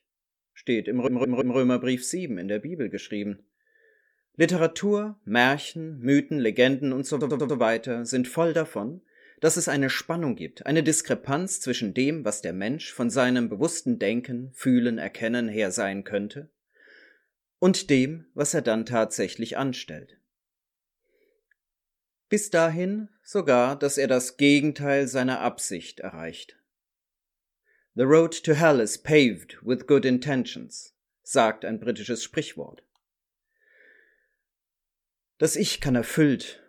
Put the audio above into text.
Steht im Römerbrief 7 in der Bibel geschrieben. Literatur, Märchen, Mythen, Legenden und so weiter sind voll davon, dass es eine Spannung gibt, eine Diskrepanz zwischen dem, was der Mensch von seinem bewussten Denken, Fühlen, Erkennen her sein könnte, und dem, was er dann tatsächlich anstellt. Bis dahin sogar, dass er das Gegenteil seiner Absicht erreicht. The road to hell is paved with good intentions, sagt ein britisches Sprichwort. Das Ich kann erfüllt